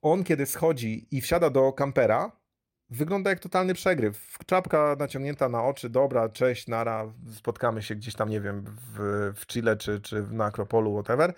on, kiedy schodzi i wsiada do kampera, wygląda jak totalny przegryw. Czapka naciągnięta na oczy, dobra, cześć, nara, spotkamy się gdzieś tam, nie wiem, w, w Chile czy, czy na Akropolu, whatever.